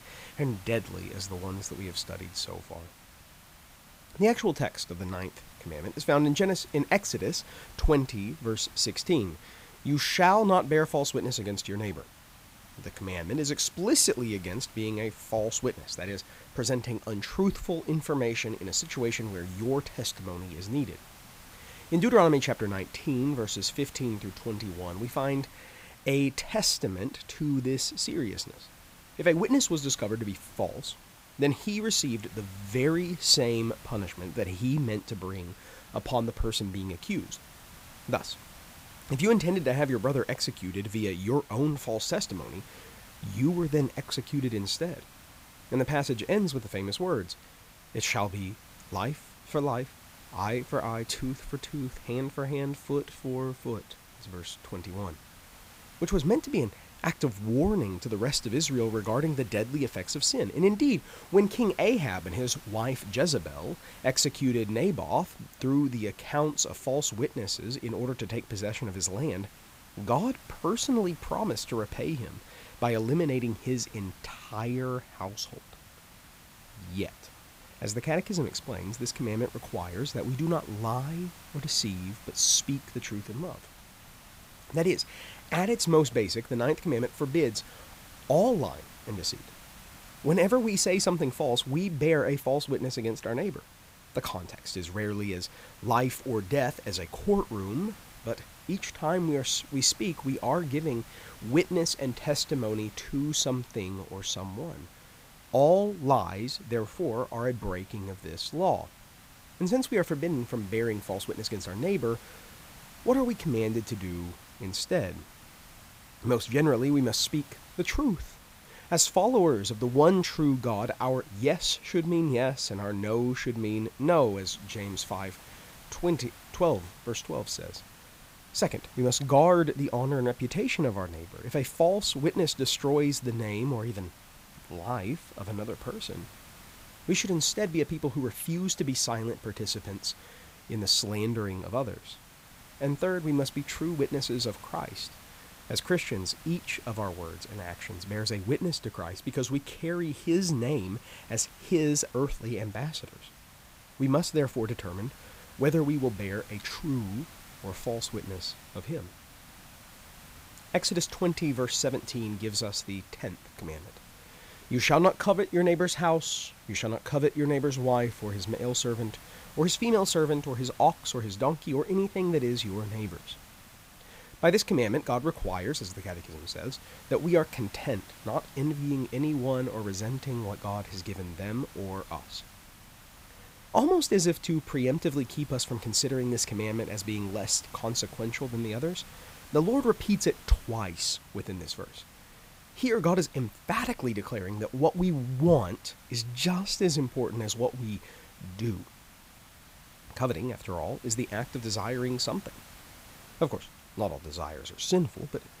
and deadly as the ones that we have studied so far. The actual text of the ninth commandment is found in, Genesis, in Exodus 20, verse 16, "You shall not bear false witness against your neighbor." The commandment is explicitly against being a false witness, that is, presenting untruthful information in a situation where your testimony is needed. In Deuteronomy chapter 19, verses 15 through 21, we find a testament to this seriousness. If a witness was discovered to be false, then he received the very same punishment that he meant to bring upon the person being accused. Thus, if you intended to have your brother executed via your own false testimony, you were then executed instead. And the passage ends with the famous words It shall be life for life, eye for eye, tooth for tooth, hand for hand, foot for foot. It's verse 21. Which was meant to be an act of warning to the rest of Israel regarding the deadly effects of sin. And indeed, when King Ahab and his wife Jezebel executed Naboth through the accounts of false witnesses in order to take possession of his land, God personally promised to repay him by eliminating his entire household. Yet, as the Catechism explains, this commandment requires that we do not lie or deceive, but speak the truth in love. That is, at its most basic, the ninth commandment forbids all lying and deceit. Whenever we say something false, we bear a false witness against our neighbor. The context is rarely as life or death as a courtroom, but each time we, are, we speak, we are giving witness and testimony to something or someone. All lies, therefore, are a breaking of this law. And since we are forbidden from bearing false witness against our neighbor, what are we commanded to do? Instead, most generally we must speak the truth. As followers of the one true God, our yes should mean yes, and our no should mean no, as James five twenty twelve verse twelve says. Second, we must guard the honor and reputation of our neighbor. If a false witness destroys the name or even life of another person, we should instead be a people who refuse to be silent participants in the slandering of others. And third, we must be true witnesses of Christ. As Christians, each of our words and actions bears a witness to Christ because we carry his name as his earthly ambassadors. We must therefore determine whether we will bear a true or false witness of him. Exodus 20, verse 17, gives us the tenth commandment. You shall not covet your neighbor's house, you shall not covet your neighbor's wife, or his male servant, or his female servant, or his ox, or his donkey, or anything that is your neighbor's. By this commandment, God requires, as the Catechism says, that we are content, not envying anyone or resenting what God has given them or us. Almost as if to preemptively keep us from considering this commandment as being less consequential than the others, the Lord repeats it twice within this verse. Here, God is emphatically declaring that what we want is just as important as what we do. Coveting, after all, is the act of desiring something. Of course, not all desires are sinful, but